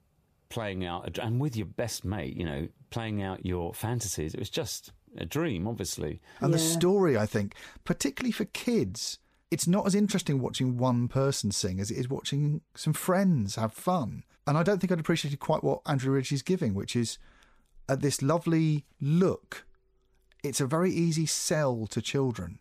playing out a, and with your best mate you know playing out your fantasies it was just a dream obviously and yeah. the story i think particularly for kids it's not as interesting watching one person sing as it is watching some friends have fun and i don't think i'd appreciate quite what andrew ridge is giving which is at this lovely look it's a very easy sell to children